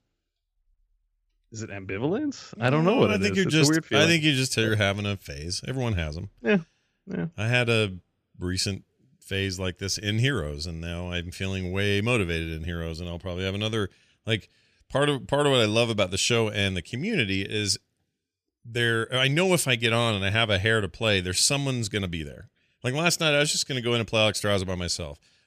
is it ambivalence? I don't no, know what I, it think is. Just, I think you're just. I think you're having a phase. Everyone has them. Yeah, yeah. I had a recent phase like this in Heroes and now I'm feeling way motivated in Heroes and I'll probably have another like part of part of what I love about the show and the community is there I know if I get on and I have a hair to play, there's someone's gonna be there. Like last night I was just gonna go in and play Alex Strauss by myself.